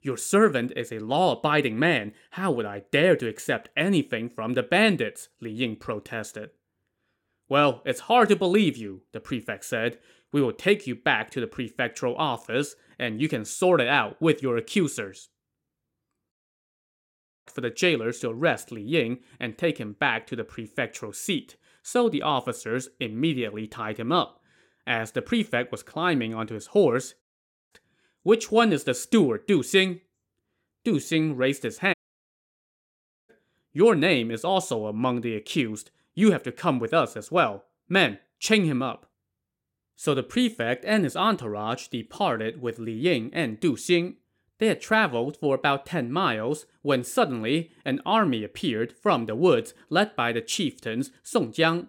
your servant is a law-abiding man. How would I dare to accept anything from the bandits? Li Ying protested. Well, it's hard to believe you, the prefect said. We will take you back to the prefectural office, and you can sort it out with your accusers. barked for the jailers to arrest Li Ying and take him back to the prefectural seat, so the officers immediately tied him up. As the prefect was climbing onto his horse, asked, which one is the steward Du Xing? Du Xing raised his hand, Your name is also among the accused. You have to come with us as well. Men, chain him up. So the prefect and his entourage departed with Li Ying and Du Xing. They had traveled for about 10 miles, when suddenly, an army appeared from the woods led by the chieftains Song Jiang,